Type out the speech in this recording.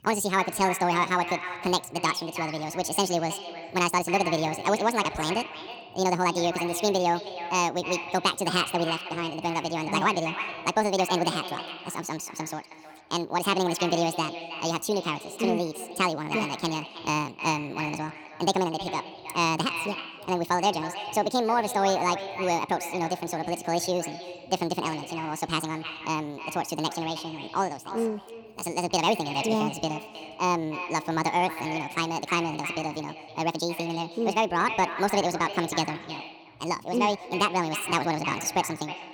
I wanted to see how I could tell the story how how I could connect the dots from the two other videos, which essentially was when I started to look at the videos it, i was it wasn't like I planned it, you know, the whole idea because in the screen video, uh, we we go back to the hats that we left behind in the burned it up video and the right. black and white video. like both of the videos end with a hat drop as of some of some sort. And what is happening in the screen video is that, uh, you have two new characters two mm-hmm. new leads tally one of them yeah. and uh, kenya uh, um, one of them as well and they come in and they pick up uh, the hats yeah and then we follow their journeys so it became more of a story like who uh, approached you know different sort of political issues and different different elements you know also passing on um, the torch to the next generation and all of those things mm. there's a there's a bit of everything in there to be yeah. fair there's a bit of um, love for mother earth and you know climate the climate and there was a bit of you know a refugee theme in there mm. it was very broad but most of it it was about coming together you know and love it was mm. very in that realm it was that was what it was about and to spread something